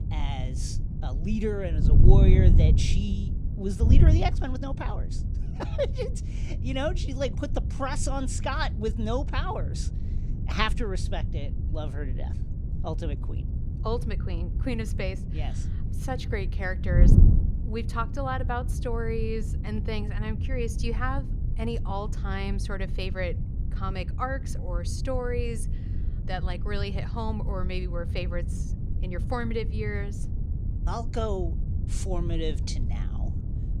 as a leader and as a warrior, that she was the leader of the X Men with no powers? you know, she like put the press on Scott with no powers. Have to respect it. Love her to death. Ultimate queen. Ultimate queen. Queen of space. Yes. Such great characters. We've talked a lot about stories and things, and I'm curious do you have any all time sort of favorite comic arcs or stories that like really hit home or maybe were favorites in your formative years? I'll go formative to now.